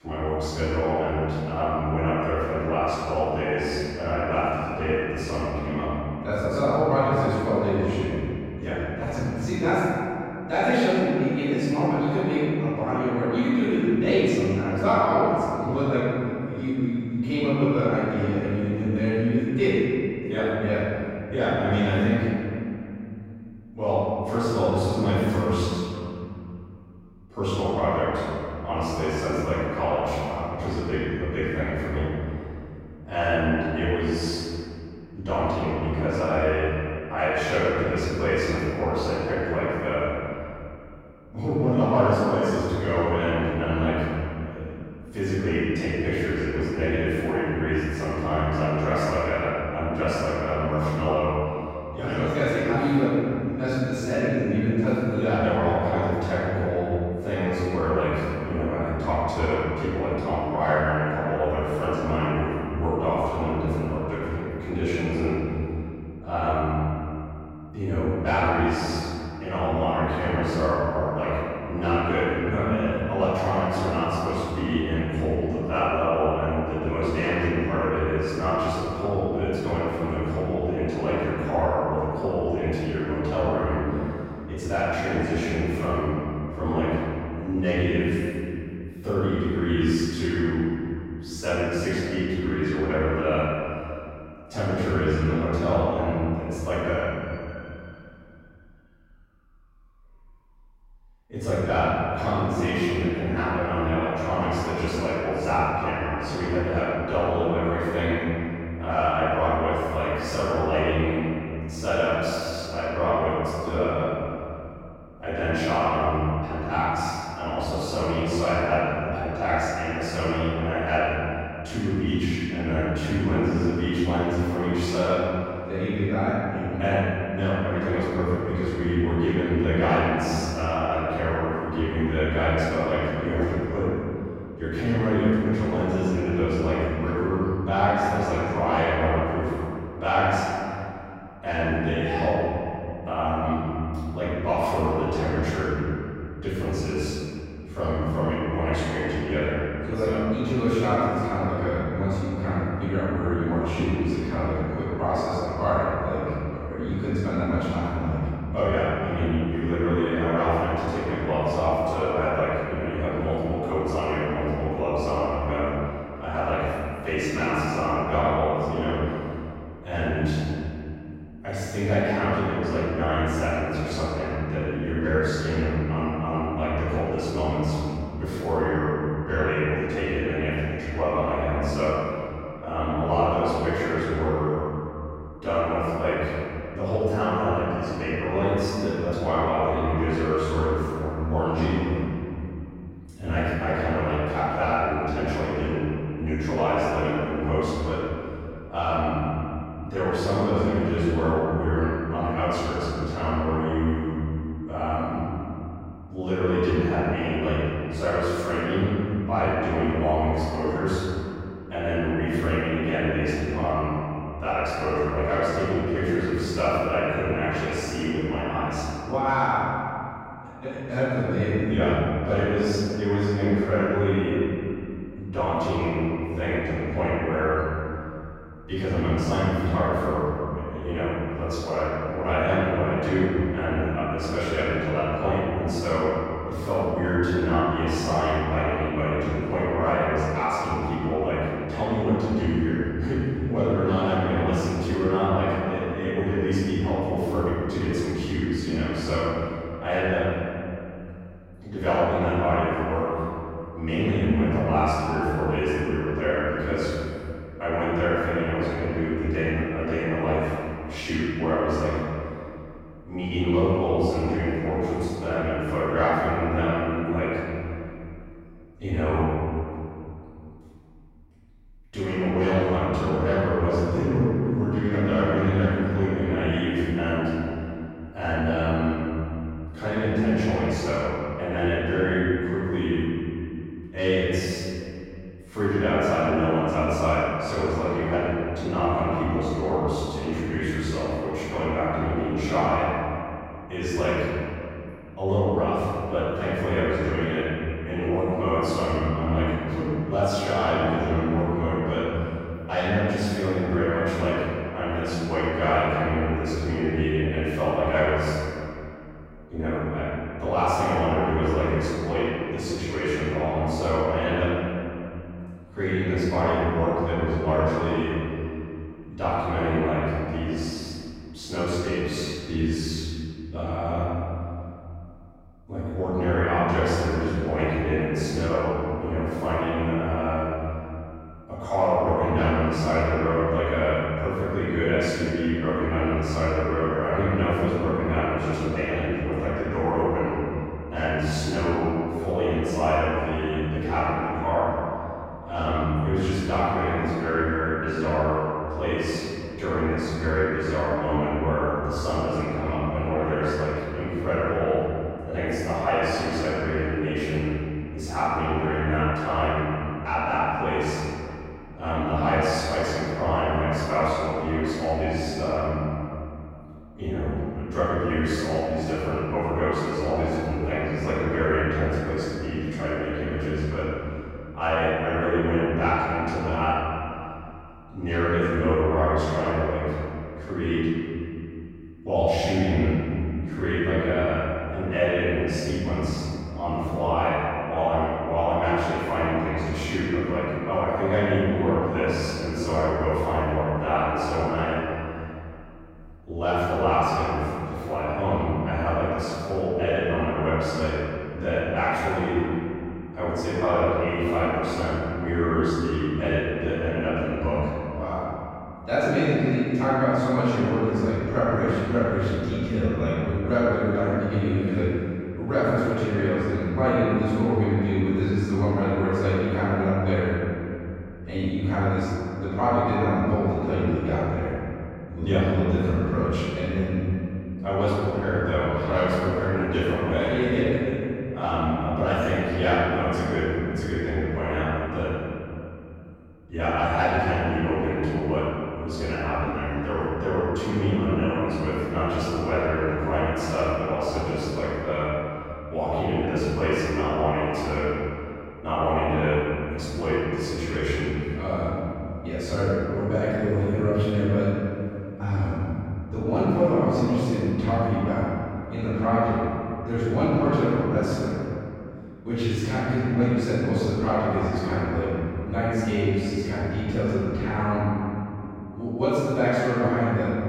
my work schedule and um, went up there for like the last twelve days and I left the day that the sun came up. That's so the whole project is twelve days of shooting. Yeah, that's see that's. That just shows you in a small but you can make a body of work. You could do it in a day sometimes, not always, mm-hmm. but like you you you came up with the idea and you went there and you just did it. Yeah, yeah, yeah. I mean, I think. Well, first of all, this was my first personal project, honestly, since like college. Wow, which was a big a big thing for me, and it was daunting because I I showed up to this place and of course I picked like the. One of the hardest places to go and and like uh, physically take pictures. It was negative forty degrees at sometimes. I'm dressed like a I'm dressed like a marshmallow. Yeah, I, I was gonna say, how do you like mess with the settings and even touch the? Yeah, there were all kinds of technical things where, like you know, I had talked to people like Tom Pryor and a couple other friends of mine who have worked often in different Arctic conditions and, um, you know, batteries. In all modern cameras, are are like not good. No, uh, electronics are not supposed to be in cold of that level, and that the most damaging part of it is not just the cold, but it's going from the cold into like your car or the cold into your motel room. Yeah, it's that transition from from like negative thirty degrees to seven sixty eight degrees or whatever the temperature is in the hotel, and it's like that. It's like that condensation that can happen on the electronics that just like will zap a camera. So we had to have double of everything. Uh, I brought with like several lighting setups. I brought with, uh, I then shot on Pentax and also Sony. So I had the Pentax and the Sony and I had two of each and then two lenses of each lens from each setup. Did anything die? Anything die? no everything was perfect because we were given the guidance uh, and i can't remember who gave me the guidance but like you have to put your camera you have to put your lenses into those like river bags yep. those like dry waterproof bags and they help um, like buffer the temperature differences from from one extreme to the other. And so like so, each of those shots, it's kind of like a once you kind of figure out where you want to shoot. Was it kind of like a quick process? Like, all right, like or you couldn't spend that much time. Like, oh yeah, I mean, you literally. I would often have to take my gloves off to. I had like you know, you have multiple coats on, you have multiple gloves on, you have, I had like face masks on, goggles, you know, and. I think I counted it was like nine seconds or something that your bare skin on, on like the coldest moments before you're barely able to take it. And then you have to put your glove on again. So, um, a lot of those pictures were done with like the whole town had like these vapor lights. Yeah. That, that's why a lot of the images are sort of Orange, orangey. Yeah. And I, I kind of like kept that and intentionally didn't neutralize them in, in post, but, um, there were some of those images where we' were on the outskirts of the town where you um literally didn't have any light, so I was framing by doing long exposures and then reframing again based upon that exposure like I was taking pictures of stuff that I couldn't actually see with my eyes. Wow, that's amazing, yeah, but it was it was an incredibly daunting thing to the point where. Because I'm an assignment photographer, you know that's what I what I am and what I do, and especially up until that point. And so it felt weird to not be assigned by anybody to the point where I was asking people like, "Tell me what to do here, yeah. whether or not I'm going to listen to you or not." Like it, it would at least be helpful for to to get some cues, you know. So I ended up developing that body of work mainly in like the last three or four days that we were there because. I went there thinking I was going to do the day in the, a day in the life shoot where I was like meeting locals and doing portraits of them and photographing them like you know doing a whale hunt or whatever it was that they were were doing up there. I went in there completely naive and and um, kind of intentionally so and then it very quickly a it's Frigid outside, and no one's outside, so it was like you had to to knock on people's doors to introduce yourself. Which, going back to me being shy, is like a little rough. But thankfully, I was doing it in work mode, so I'm I'm like less shy because I'm in work mode. But I ended up just feeling very much like I'm this white guy coming into this community, and it felt like I was, you know, I, the last thing I wanted to do was like exploit the situation at all. And so I ended up creating this body of work that was largely documenting like these snowscapes these uh, like ordinary objects that are just blanketed in snow mm-hmm. you know finding uh, a car broken down on the side of the road like a perfectly good suv broken down on the side of the road or i don't even know if it was broken down it was just abandoned with like the door open and snow fully inside of the, the cabin of the car um, it was just documenting this very, very bizarre place during this very bizarre moment where the sun doesn't come up and where there's like incredible, I think it's the highest suicide rate in the nation is happening during that time at that place. Um, the highest spikes in crime, like spousal abuse, all these, um, you know, drug abuse, all these different overdoses, all these different things. It's like a very intense place to be to try to make images, but. I, I really went back into that narrative mode where I was trying to like create while shooting create like a an editing sequence on the fly while I'm while I'm actually finding things to shoot of like, oh, I think I need more of this. And so I would go find more of that. And so when I left Alaskan f- to fly home, I had like this full edit on my website that actually, I would say probably like eighty five percent mirrors the edit that ended up in the book. Wow. That's amazing because talking about so much of your work is like preparation, preparation detailed. Like we're like we are talking at the beginning of the interview, like reference materials and lighting. Well, this is what we're gonna do, but this is the one project where it's like you kinda went up there and you kinda this the project didn't unfold until you really got there. A little, yeah. A little different approach. And then I was prepared though, oh. but I was prepared in a different way. yeah, yeah. yeah. um but i think yeah no it's a good it's a good thing to point out that yeah i had to kind of be open to what was going to happen there there were there were too many unknowns with not just the weather and the climate stuff but also just like the walking into this place and not wanting to not wanting to exploit the situation um yeah sorry we're back a little interruption there but um the one photo i was interested in talking about in the project there's one portrait of a wrestler, which is kind of, cause like you said, most of the project is this kind of like nightscapes this kind of details of the town. W- what's the backstory behind the,